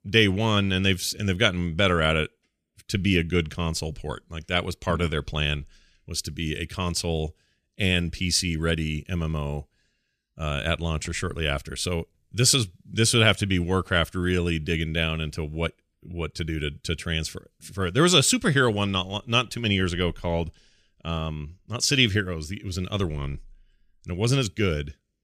day one, and they've and they've gotten better at it to be a good console port. Like that was part of their plan was to be a console and PC ready MMO uh, at launch or shortly after. So this is this would have to be Warcraft really digging down into what what to do to transfer to transfer. There was a superhero one not not too many years ago called um, not City of Heroes. It was another one, and it wasn't as good.